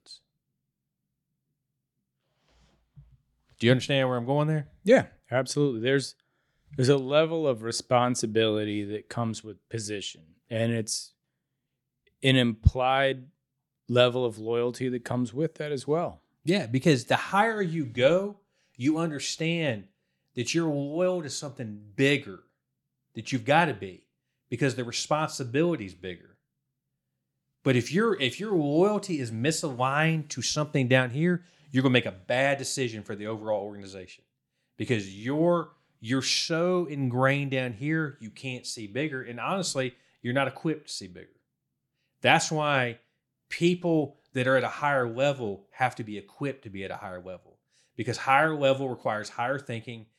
do you understand where i'm going there yeah absolutely there's there's a level of responsibility that comes with position and it's an implied level of loyalty that comes with that as well yeah because the higher you go you understand that you're loyal to something bigger that you've got to be because the responsibility is bigger but if you if your loyalty is misaligned to something down here you're gonna make a bad decision for the overall organization because you're you're so ingrained down here, you can't see bigger. And honestly, you're not equipped to see bigger. That's why people that are at a higher level have to be equipped to be at a higher level. Because higher level requires higher thinking